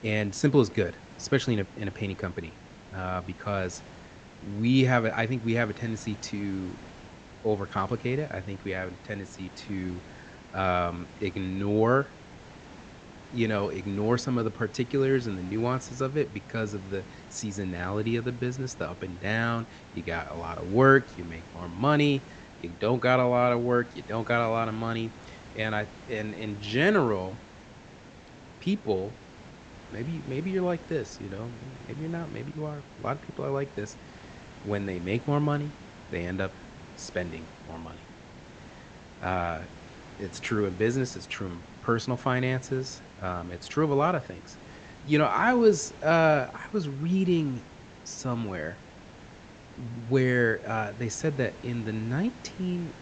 And simple is good, especially in a, in a painting company. Uh, because we have, a, I think we have a tendency to overcomplicate it. I think we have a tendency to, um, ignore you know, ignore some of the particulars and the nuances of it because of the seasonality of the business, the up and down. You got a lot of work, you make more money, you don't got a lot of work, you don't got a lot of money. And I, and in general, people. Maybe maybe you're like this, you know. Maybe you're not. Maybe you are. A lot of people are like this. When they make more money, they end up spending more money. Uh, it's true in business. It's true in personal finances. Um, it's true of a lot of things. You know, I was uh, I was reading somewhere where uh, they said that in the nineteen